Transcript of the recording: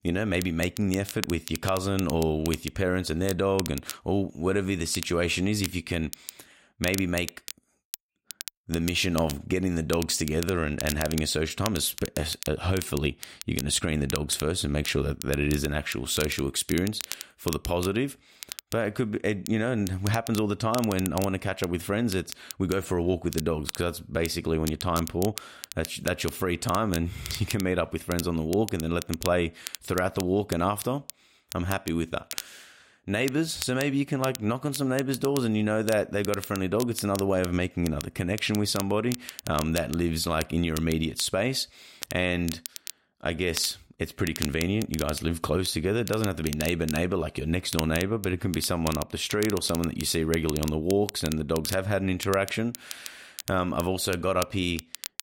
you know maybe making the effort with your cousin or with your parents and their dog and or whatever the situation is if you can maybe make the mission of getting the dogs together and, and having a social time hopefully you're going to screen the dogs first and make sure that, that it is an actual social experience for the positive but it could, be, it, you know, and what happens all the time when I want to catch up with friends. It's, we go for a walk with the dogs because that's basically when you're time poor. That's, that's your free time and you can meet up with friends on the walk and then let them play throughout the walk and after. I'm happy with that. Neighbors. So maybe you can like knock on some neighbors' doors and you know that they've got a friendly dog. It's another way of making another connection with somebody, um, that lives like in your immediate space and, I guess it's pretty convenient. You guys live close together. It doesn't have to be neighbor, neighbor, like your next door neighbor, but it can be someone up the street or someone that you see regularly on the walks and the dogs have had an interaction. Um, I've also got up here, i